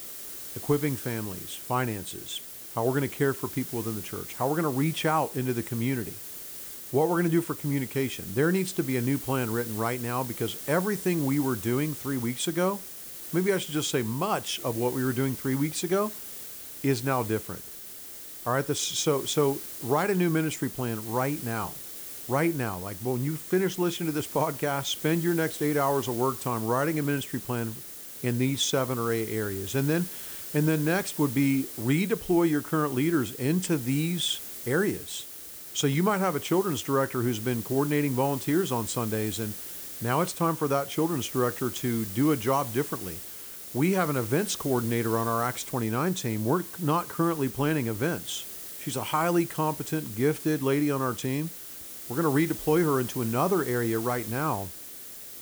equipping families, finances, how we're going to care for people within the church how we're going to reach out into the community what we're going to do for communication there needs to be a new plan written right now because everything we were doing 3 weeks ago maybe I should just say much of what we were doing 3 weeks ago is now different all right so so write a new ministry plan right now right now like when you finish listening to this podcast spend your next 8 hours of work time writing a ministry plan in these seven or eight areas, and then, and then next would be redeploy your current leaders into these areas. So you might have a children's director who's been coordinating volunteers on Sundays, and now it's time for that children's director to do a job differently. We have an events coordinator on our Acts Twenty Nine team. We're not currently planning events. She's a highly competent, gifted lady on our team. We're going to redeploy her into another area right now